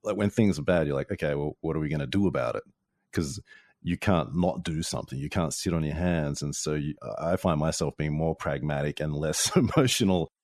Like when things are bad, you're like, okay, well, what are we going to do about it? Because you can't not do something. You can't sit on your hands. And so you, I find myself being more pragmatic and less emotional